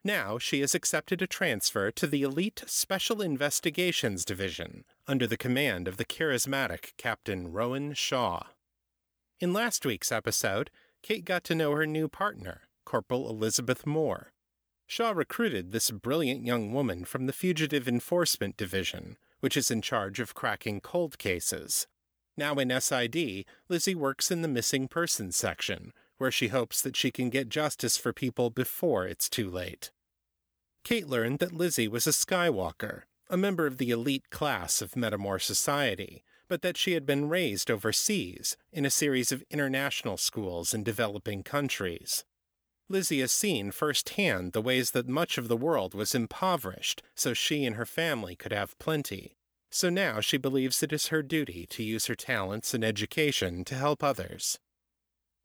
Now she has accepted a transfer to the elite Special Investigations Division under the command of the charismatic Captain Rowan Shaw. In last week's episode, Kate got to know her new partner, Corporal Elizabeth Moore. Shaw recruited this brilliant young woman from the Fugitive Enforcement Division, which is in charge of cracking cold cases. Now in SID, Lizzie works in the Missing Persons section. Where she hopes that she can get justice for people before it's too late. Kate learned that Lizzie was a Skywalker, a member of the elite class of Metamorph Society, but that she had been raised overseas, in a series of international schools in developing countries. Lizzie has seen firsthand the ways that much of the world was impoverished so she and her family could have plenty, so now she believes it is her duty to use her talents and education to help others.